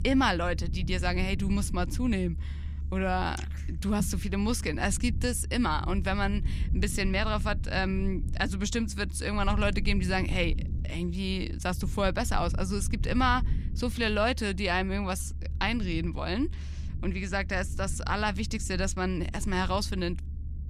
immer Leute, die dir sagen, hey, du musst mal zunehmen. Oder du hast so viele Muskeln. Es gibt es immer. Und wenn man ein bisschen mehr drauf hat, also bestimmt wird es irgendwann auch Leute geben, die sagen: Hey, irgendwie sahst du vorher besser aus. Also es gibt immer so viele Leute, die einem irgendwas einreden wollen. Und wie gesagt, da ist das Allerwichtigste, dass man erstmal herausfindet,